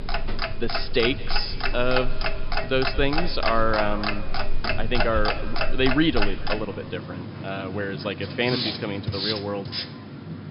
the stakes of those things are, um, I think are they read a, li- a little bit different. Uh, whereas like if fantasy mm. coming to the real world